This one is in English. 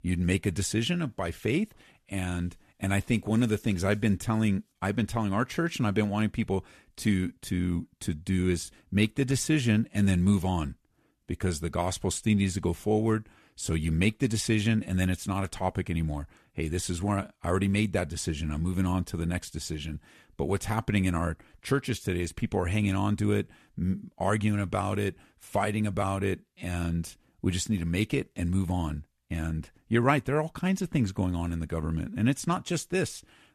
You'd make a decision by faith. And and I think one of the things I've been telling I've been telling our church and I've been wanting people to to to do is make the decision and then move on. Because the gospel still needs to go forward. So you make the decision and then it's not a topic anymore. Hey, this is where I already made that decision. I'm moving on to the next decision. But what's happening in our churches today is people are hanging on to it, arguing about it, fighting about it, and we just need to make it and move on. And you're right; there are all kinds of things going on in the government, and it's not just this.